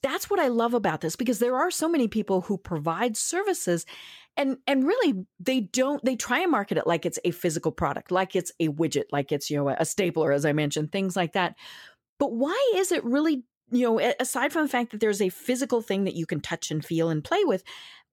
that's what I love about this because there are so many people who provide services and, and really they don't, they try and market it like it's a physical product, like it's a widget, like it's, you know, a stapler, as I mentioned, things like that. But why is it really, you know, aside from the fact that there's a physical thing that you can touch and feel and play with,